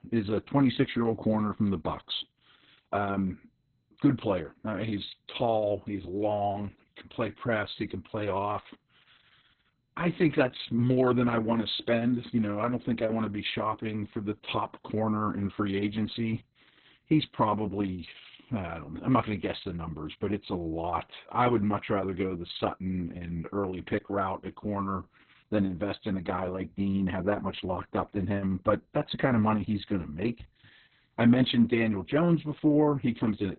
is a 26 year old corner from the Bucks. Um, Good player. I mean, he's tall, he's long, he can play press, he can play off. I think that's more than I want to spend. You know, I don't think I want to be shopping for the top corner in free agency. He's probably, I don't know, I'm not going to guess the numbers, but it's a lot. I would much rather go the Sutton and early pick route at corner than invest in a guy like Dean, have that much locked up in him, but that's the kind of money he's going to make. I mentioned Daniel Jones before. He comes in